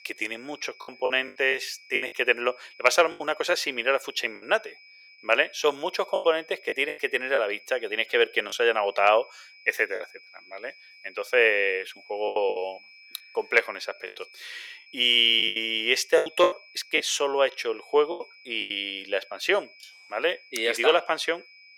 que tiene muchos componentes tienes que tenerlo, le pasa una cosa similar a Fuchia y Magnate, vale son muchos componentes que tienes que tener a la vista que tienes que ver que no se hayan agotado etcétera, etcétera, vale, entonces es un juego complejo en ese aspecto y este autor es que solo ha hecho el juego y la expansión vale, y, y digo la expansión